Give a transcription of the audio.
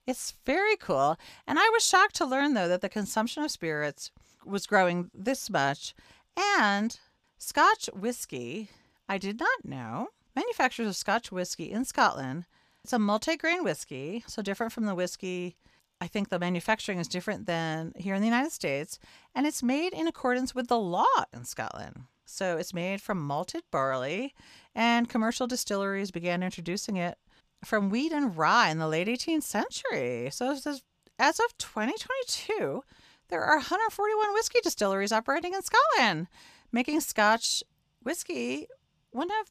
it's very cool. And I was shocked to learn, though, that the consumption of spirits was growing this much. And Scotch whiskey, I did not know, manufactures of Scotch whiskey in Scotland. It's a multi grain whiskey, so different from the whiskey. I think the manufacturing is different than here in the United States. And it's made in accordance with the law in Scotland. So it's made from malted barley, and commercial distilleries began introducing it from wheat and rye in the late 18th century. So says, as of 2022, there are 141 whiskey distilleries operating in Scotland, making Scotch whiskey one of